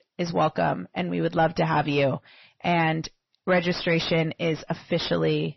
is welcome and we would love to have you and registration is officially